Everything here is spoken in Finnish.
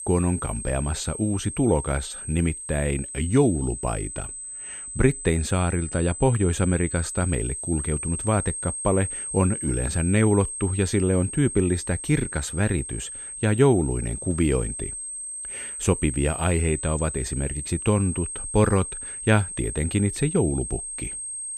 on kampeamassa uusi tulokas, nimittäin joulupaita. Brittein saarilta ja Pohjois-Amerikasta meille kulkeutunut vaatekappale on yleensä neulottu ja sille on tyypillistä kirkas väritys ja jouluinen kuviointi. Sopivia aiheita ovat esimerkiksi tontut, porot ja tietenkin itse joulupukki.